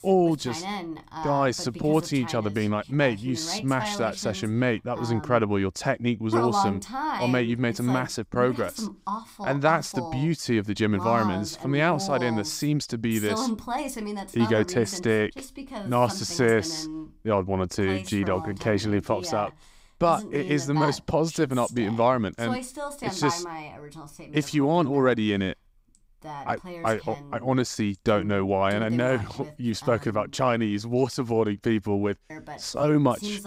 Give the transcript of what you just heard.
all just guys supporting each other being like mate you smashed that session mate that was incredible your technique was awesome oh mate you've made a massive progress and that's the beauty of the gym environments from the outside in there seems to be this egotistic narcissist the odd one or two g-dog occasionally pops up but it is the most positive and upbeat environment and it's just if you aren't already in it I, I, I honestly don't know why, and I know you've spoken about Chinese waterboarding people with so much